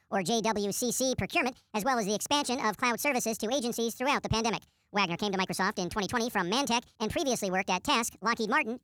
or JWCC procurement, as well as the expansion of cloud services to agencies throughout the pandemic wagner came to microsoft in two thousand and twenty from mantec and previously worked at task lockheed martin